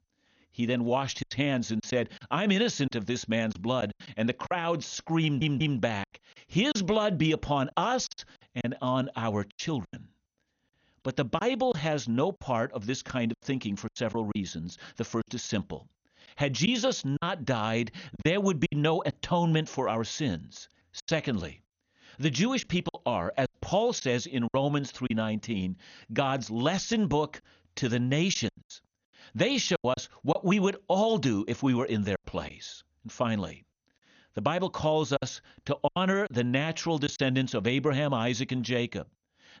he then washed his hands and said, I'm innocent of this man's blood, and the crowd screamed back, His blood be upon us and on our children. But the Bible has no part of this kind of thinking for several reasons. The first is simple. Had Jesus not died, there would be no atonement for our sins. Secondly, the Jewish people are as Paul says in Romans 3:19, God's lesson book to the nations. They show us what we would all do if we were in their place. And finally, the Bible calls us to honor the natural descendants of Abraham, Isaac, and Jacob,